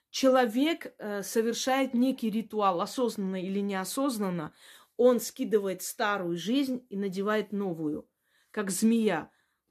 Человек э, совершает некий ритуал, осознанно или неосознанно, он скидывает старую жизнь и надевает новую, как змея.